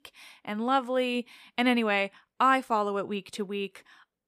and lovely. And anyway, I follow it week to week.